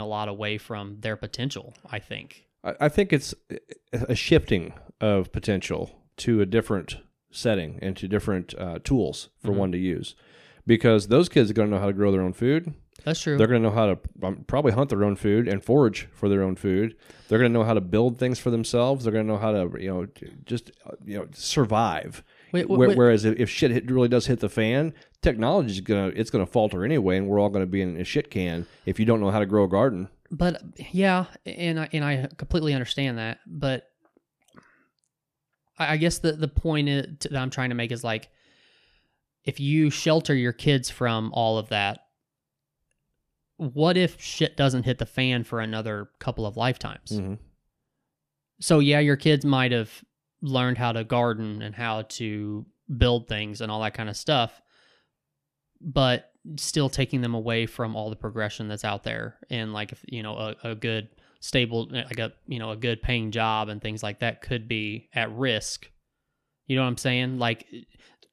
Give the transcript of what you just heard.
a lot away from their potential, I think. I think it's a shifting of potential to a different setting and to different uh, tools for mm-hmm. one to use because those kids are going to know how to grow their own food that's true they're going to know how to probably hunt their own food and forage for their own food they're going to know how to build things for themselves they're going to know how to you know just you know survive wait, wait, whereas if shit hit, really does hit the fan technology is going to it's going to falter anyway and we're all going to be in a shit can if you don't know how to grow a garden but yeah and i, and I completely understand that but i guess the, the point that i'm trying to make is like if you shelter your kids from all of that, what if shit doesn't hit the fan for another couple of lifetimes? Mm-hmm. So, yeah, your kids might have learned how to garden and how to build things and all that kind of stuff, but still taking them away from all the progression that's out there and like, if, you know, a, a good, stable, like a, you know, a good paying job and things like that could be at risk. You know what I'm saying? Like,